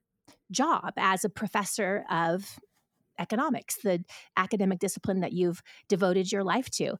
job as a professor of economics, the academic discipline that you've devoted your life to.